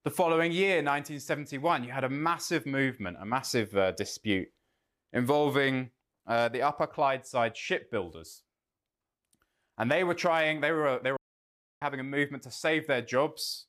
The following year, 1971, you had a massive movement, a massive uh, dispute involving uh, the Upper Clydeside shipbuilders. And they were trying, they were, they were were having a movement to save their jobs,